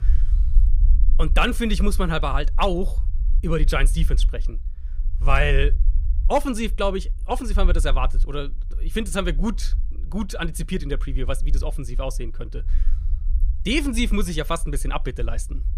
Und dann finde ich, muss man halt, halt auch über die Giants Defense sprechen. Weil offensiv, glaube ich, offensiv haben wir das erwartet. Oder ich finde, das haben wir gut, gut antizipiert in der Preview, was, wie das offensiv aussehen könnte. Defensiv muss ich ja fast ein bisschen Abbitte leisten